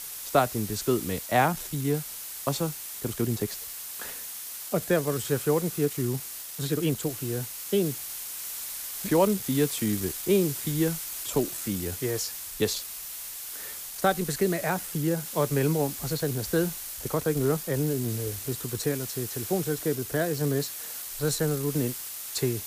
start din besked med R4, og så kan du skrive din tekst. Og der, hvor du siger 1424, og så siger du 124. 1. 2 4. 1... 14, 24 14 24, Yes. Yes. Start din besked med R4 og et mellemrum, og så send den afsted. Det koster ikke en øre end øh, hvis du betaler til telefonselskabet per sms. Og så sender du den ind til